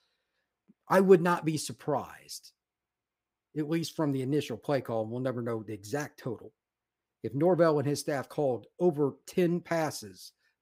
i would not be surprised at least from the initial play call and we'll never know the exact total if norvell and his staff called over 10 passes